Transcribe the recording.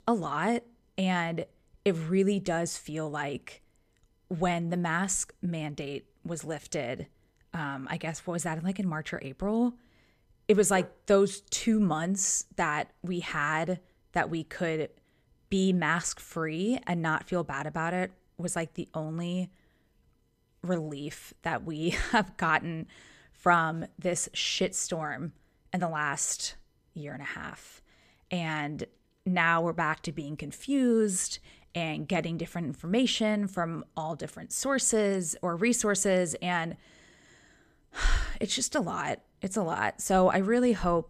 a lot. And it really does feel like when the mask mandate was lifted, um, I guess, what was that like in March or April? It was like those two months that we had that we could be mask free and not feel bad about it was like the only relief that we have gotten from this shitstorm in the last year and a half. And now we're back to being confused and getting different information from all different sources or resources. And it's just a lot. It's a lot. So, I really